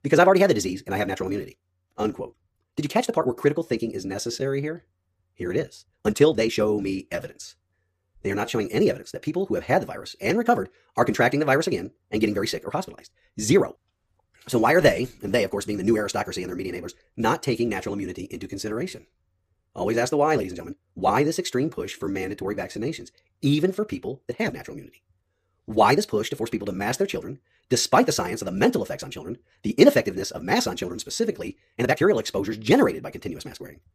because I've already had the disease and I have natural immunity. Unquote. Did you catch the part where critical thinking is necessary here? Here it is. Until they show me evidence. They are not showing any evidence that people who have had the virus and recovered are contracting the virus again and getting very sick or hospitalized. Zero. So, why are they, and they, of course, being the new aristocracy and their media enablers, not taking natural immunity into consideration? Always ask the why, ladies and gentlemen. Why this extreme push for mandatory vaccinations, even for people that have natural immunity? Why this push to force people to mask their children, despite the science of the mental effects on children, the ineffectiveness of masks on children specifically, and the bacterial exposures generated by continuous mask wearing?